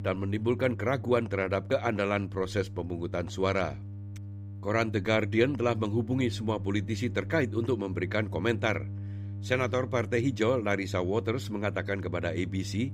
dan menimbulkan keraguan terhadap keandalan proses pemungutan suara. Koran The Guardian telah menghubungi semua politisi terkait untuk memberikan komentar. Senator Partai Hijau Larissa Waters mengatakan kepada ABC